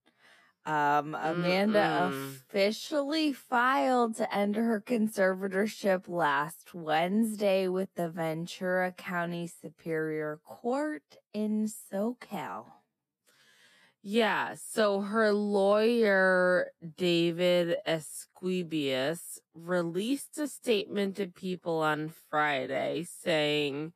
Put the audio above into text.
Um, Amanda Mm-mm. officially filed to end her conservatorship last Wednesday with the Ventura County Superior Court in SoCal. Yeah, so her lawyer, David Esquibius, released a statement to people on Friday saying,